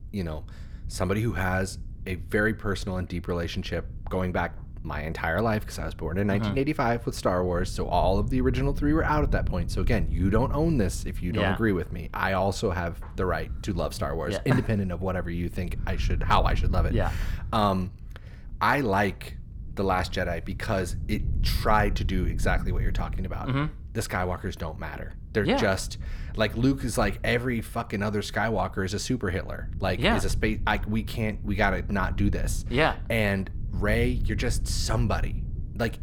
you know somebody who has a very personal and deep relationship going back My entire life, because I was born in nineteen eighty-five with Star Wars. So all of the original three were out at that point. So again, you don't own this if you don't agree with me. I also have the right to love Star Wars, independent of whatever you think I should how I should love it. Yeah. Um I like The Last Jedi because it tried to do exactly what you're talking about. Mm -hmm. The Skywalkers don't matter. They're just like Luke is like every fucking other Skywalker is a super hitler. Like is a space like we can't, we gotta not do this. Yeah. And Ray, you're just somebody. Like